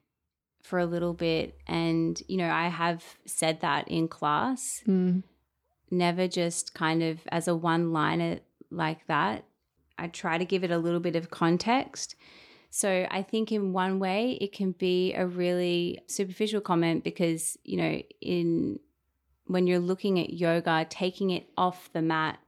for a little bit and you know, I have said that in class. Mm. Never just kind of as a one liner like that. I try to give it a little bit of context. So I think in one way, it can be a really superficial comment because you know, in, when you're looking at yoga, taking it off the mat,